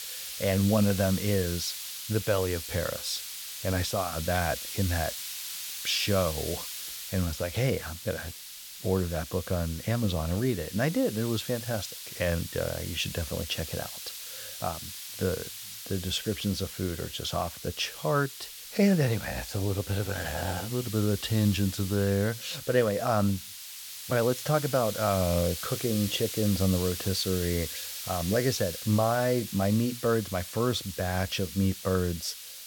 and one of them is The Belly of Paris. And I saw that in that show, and was like, hey, I'm gonna. Order that book on Amazon and read it, and I did. It was fantastic, and uh, you should definitely check it out. Um, the The descriptions of food are just off the chart. And anyway, that's a little bit of a, a little bit of a tangent to there. But anyway, um, well, right, let's talk about uh, cooking chickens on the rotisserie. Um, like I said, my my meat birds, my first batch of meat birds.